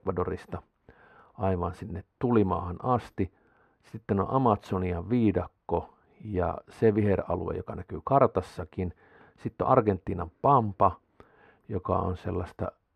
aivan sinne tulimaahan asti. Sitten on Amazonia viidakko, ja se viheralue, joka näkyy kartassakin. Sitten on Argentiinan pampa, joka on sellaista